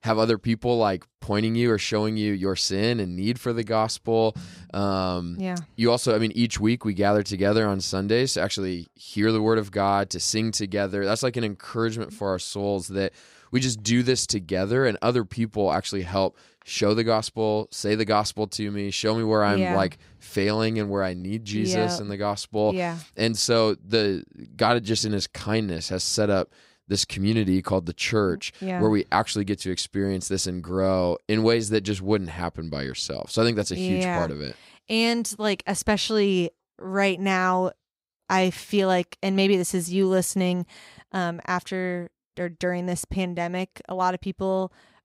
have other people like pointing you or showing you your sin and need for the gospel. Um, yeah. You also, I mean, each week we gather together on Sundays to actually hear the word of God, to sing together. That's like an encouragement for our souls that we just do this together, and other people actually help show the gospel say the gospel to me show me where i'm yeah. like failing and where i need jesus yep. in the gospel yeah and so the god just in his kindness has set up this community called the church yeah. where we actually get to experience this and grow in ways that just wouldn't happen by yourself so i think that's a huge yeah. part of it and like especially right now i feel like and maybe this is you listening um after or during this pandemic a lot of people